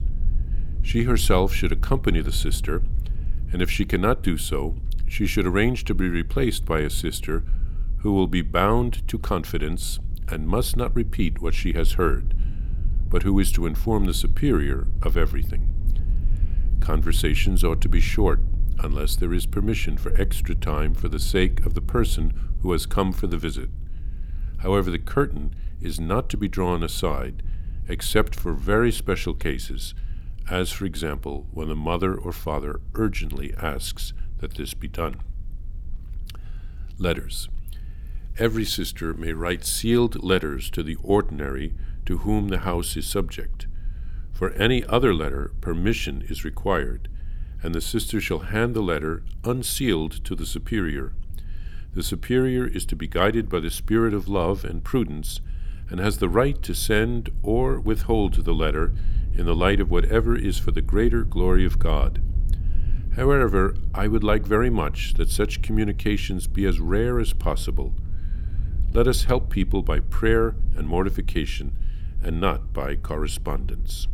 She herself should accompany the sister, and if she cannot do so, she should arrange to be replaced by a sister who will be bound to confidence and must not repeat what she has heard but who is to inform the superior of everything conversations ought to be short unless there is permission for extra time for the sake of the person who has come for the visit however the curtain is not to be drawn aside except for very special cases as for example when a mother or father urgently asks that this be done letters every sister may write sealed letters to the ordinary to whom the house is subject. For any other letter, permission is required, and the sister shall hand the letter, unsealed, to the superior. The superior is to be guided by the spirit of love and prudence, and has the right to send or withhold the letter in the light of whatever is for the greater glory of God. However, I would like very much that such communications be as rare as possible. Let us help people by prayer and mortification. And not by correspondence.